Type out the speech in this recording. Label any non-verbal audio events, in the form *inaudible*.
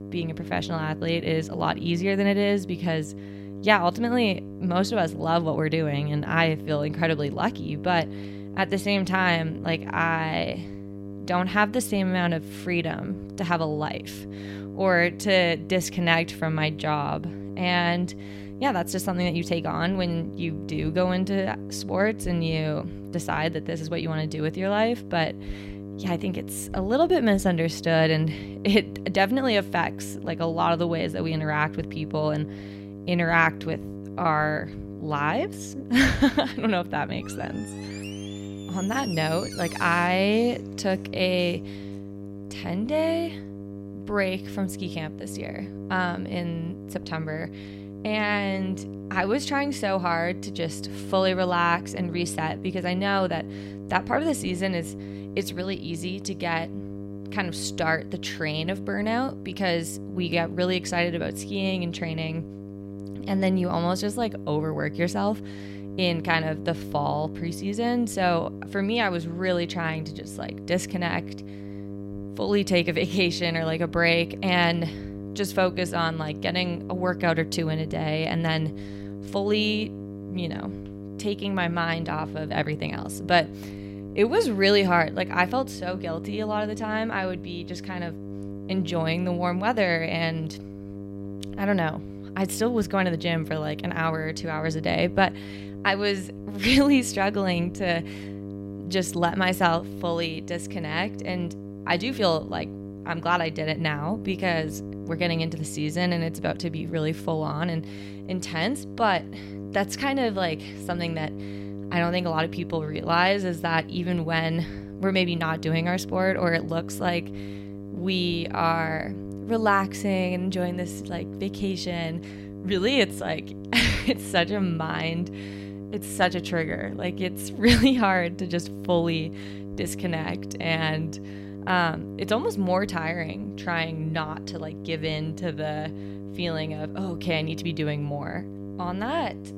being a professional athlete is a lot easier than it is because yeah ultimately most of us love what we're doing and I feel incredibly lucky but at the same time like I don't have the same amount of freedom to have a life or to disconnect from my job and yeah that's just something that you take on when you do go into sports and you decide that this is what you want to do with your life but yeah i think it's a little bit misunderstood and it definitely affects like a lot of the ways that we interact with people and interact with our lives *laughs* i don't know if that makes sense on that note like i took a 10 day break from ski camp this year um, in september and i was trying so hard to just fully relax and reset because i know that that part of the season is it's really easy to get kind of start the train of burnout because we get really excited about skiing and training. And then you almost just like overwork yourself in kind of the fall preseason. So for me, I was really trying to just like disconnect, fully take a vacation or like a break and just focus on like getting a workout or two in a day and then fully, you know, taking my mind off of everything else. But it was really hard. Like, I felt so guilty a lot of the time. I would be just kind of enjoying the warm weather. And I don't know, I still was going to the gym for like an hour or two hours a day, but I was really struggling to just let myself fully disconnect. And I do feel like I'm glad I did it now because we're getting into the season and it's about to be really full on and intense. But that's kind of like something that i don't think a lot of people realize is that even when we're maybe not doing our sport or it looks like we are relaxing and enjoying this like vacation really it's like *laughs* it's such a mind it's such a trigger like it's really hard to just fully disconnect and um, it's almost more tiring trying not to like give in to the feeling of oh, okay i need to be doing more on that